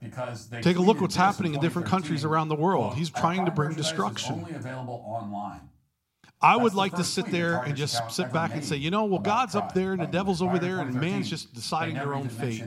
Take a look what's happening in different countries around the world. He's trying to bring destruction. I would like to sit there and just sit back and say, you know, well, God's up there and the devil's over there and man's just deciding their own